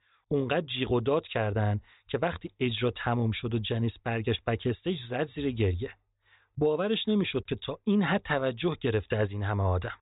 اونقدر جیغ و داد کردن که وقتی اجرا تموم شد و جنیس برگشت بکستش زد زیر گریه باورش نمیشد که تا این حد توجه گرفته از این همه آدم